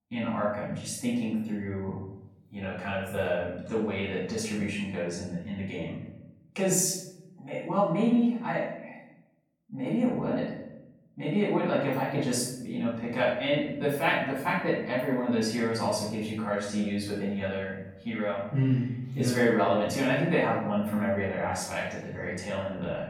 in Arkham, just thinking through, you know, kind of the the way that distribution goes in the, in the game. Cuz well, maybe I maybe it would. Maybe it would, like, if I could just, you know, pick up. And the fact, the fact that every one of those heroes also gives you cards to use with any other hero mm, yeah. is very relevant too. And I think they have one from every other aspect at the very tail end of the,